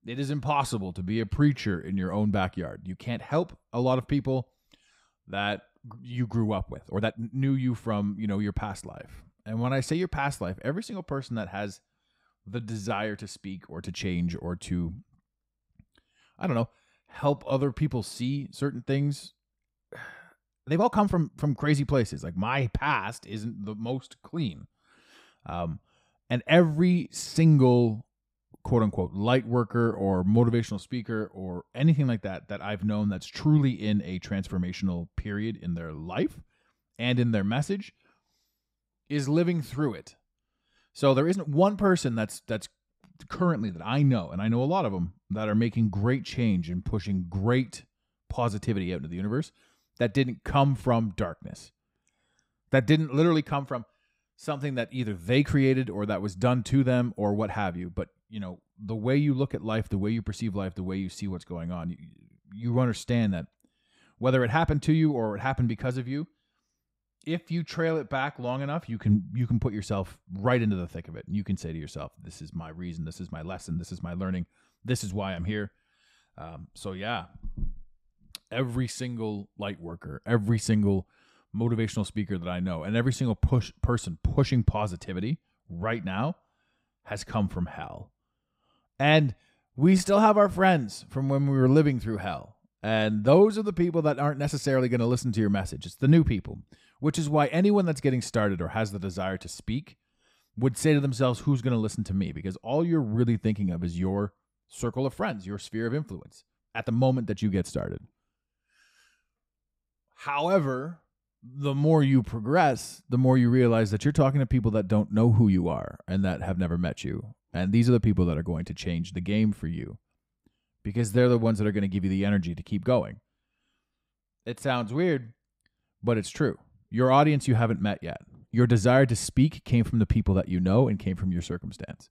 It is impossible to be a preacher in your own backyard. You can't help a lot of people that you grew up with or that knew you from, you know, your past life. And when I say your past life, every single person that has the desire to speak or to change or to, I don't know, help other people see certain things, they've all come from from crazy places. Like my past isn't the most clean, um, and every single quote unquote light worker or motivational speaker or anything like that that i've known that's truly in a transformational period in their life and in their message is living through it so there isn't one person that's that's currently that i know and i know a lot of them that are making great change and pushing great positivity out into the universe that didn't come from darkness that didn't literally come from something that either they created or that was done to them or what have you but you know, the way you look at life, the way you perceive life, the way you see what's going on, you, you understand that whether it happened to you or it happened because of you, if you trail it back long enough, you can, you can put yourself right into the thick of it and you can say to yourself, This is my reason. This is my lesson. This is my learning. This is why I'm here. Um, so, yeah, every single light worker, every single motivational speaker that I know, and every single push, person pushing positivity right now has come from hell. And we still have our friends from when we were living through hell. And those are the people that aren't necessarily going to listen to your message. It's the new people, which is why anyone that's getting started or has the desire to speak would say to themselves, Who's going to listen to me? Because all you're really thinking of is your circle of friends, your sphere of influence at the moment that you get started. However, the more you progress, the more you realize that you're talking to people that don't know who you are and that have never met you. And these are the people that are going to change the game for you because they're the ones that are going to give you the energy to keep going. It sounds weird, but it's true. Your audience you haven't met yet. Your desire to speak came from the people that you know and came from your circumstance.